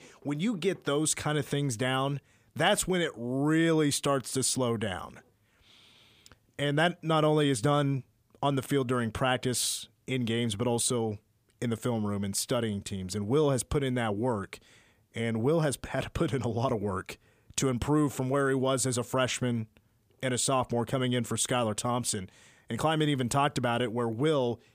when you get those kind of things down, that's when it really starts to slow down. And that not only is done on the field during practice in games, but also in the film room and studying teams. And Will has put in that work, and Will has had to put in a lot of work to improve from where he was as a freshman and a sophomore coming in for Skylar Thompson. And Climate even talked about it, where Will